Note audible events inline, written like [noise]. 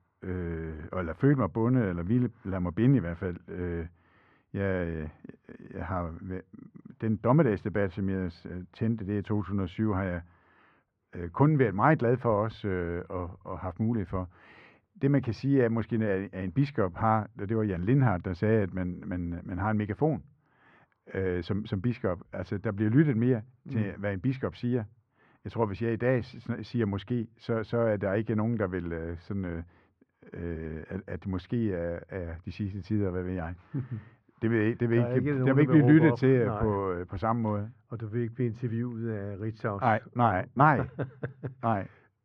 eller følt mig bundet, eller ville lade mig binde i hvert fald. Jeg, jeg har den dommedagsdebat, som jeg tændte det i 2007, har jeg kun været meget glad for os øh, og have haft mulighed for. Det man kan sige er at måske, at en biskop har, og det var Jan Lindhardt, der sagde, at man, man, man har en megafon øh, som, som biskop. Altså der bliver lyttet mere til, hvad en biskop siger. Jeg tror, hvis jeg i dag siger måske, så, så er der ikke nogen, der vil sådan, øh, at, at det måske er, er de sidste tider, hvad ved jeg, [laughs] Det vil jeg ikke blive ikke ikke, vil lyttet vil til på, på samme måde. Og du vil ikke blive interviewet af Ritzhaus? Nej, nej, nej. nej.